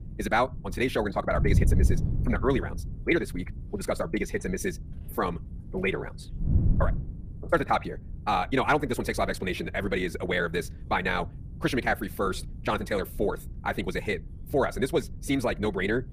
is about. On today's show, we're going to talk about our biggest hits and misses from the early rounds. Later this week, we'll discuss our biggest hits and misses from the later rounds. All right. Let's start at the top here. Uh, you know, I don't think this one takes a lot of explanation. Everybody is aware of this by now. Christian McCaffrey first, Jonathan Taylor fourth, I think was a hit for us. And this was seems like no brainer